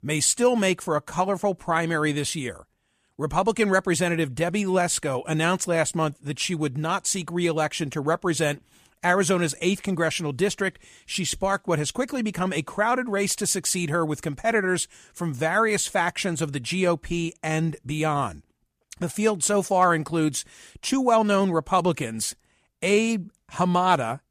may still make for a colorful primary this year. Republican Representative Debbie Lesko announced last month that she would not seek re election to represent Arizona's 8th congressional district. She sparked what has quickly become a crowded race to succeed her with competitors from various factions of the GOP and beyond. The field so far includes two well known Republicans, A. Hamada